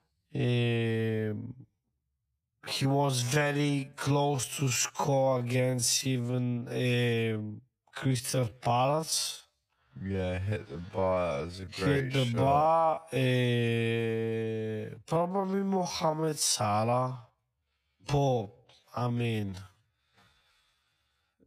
he was very close to score against even uh, Crystal Palace. Yeah, hit the bar. That was a great shot. Hit the shot. bar. Eh, probably Mohamed Salah. But, I mean...